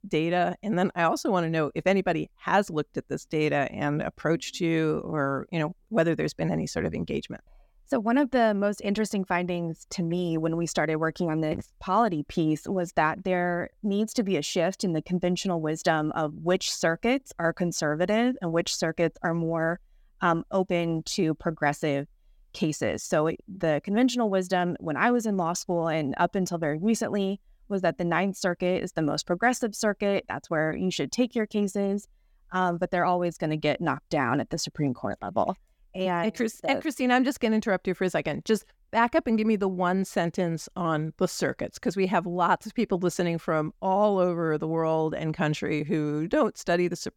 data and then i also want to know if anybody has looked at this data and approached you or you know whether there's been any sort of engagement so one of the most interesting findings to me when we started working on this polity piece was that there needs to be a shift in the conventional wisdom of which circuits are conservative and which circuits are more um, open to progressive Cases. So the conventional wisdom when I was in law school and up until very recently was that the Ninth Circuit is the most progressive circuit. That's where you should take your cases. Um, but they're always going to get knocked down at the Supreme Court level. And, and, so, and Christine, I'm just going to interrupt you for a second. Just back up and give me the one sentence on the circuits because we have lots of people listening from all over the world and country who don't study the